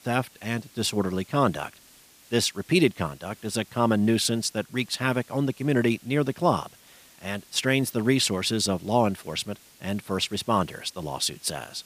theft, and disorderly conduct. This repeated conduct is a common nuisance that wreaks havoc on the community near the club and strains the resources of law enforcement and first responders, the lawsuit says.